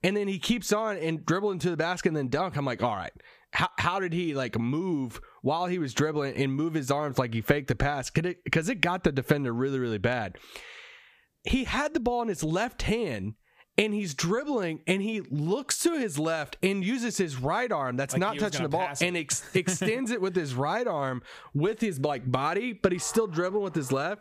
and then he keeps on and dribbling to the basket and then dunk i'm like all right how how did he like move while he was dribbling and move his arms like he faked the pass Could it because it got the defender really really bad he had the ball in his left hand and he's dribbling and he looks to his left and uses his right arm that's like not touching the ball and ex- extends it. it with his right arm with his like body but he's still dribbling with his left